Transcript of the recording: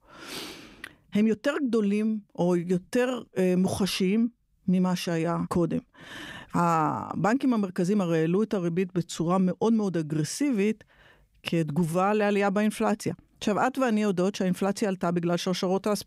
הם יותר גדולים או יותר מוחשיים ממה שהיה קודם. הבנקים המרכזיים הרי העלו את הריבית בצורה מאוד מאוד אגרסיבית, כתגובה לעלייה באינפלציה. עכשיו, את ואני יודעות שהאינפלציה עלתה בגלל שרשרות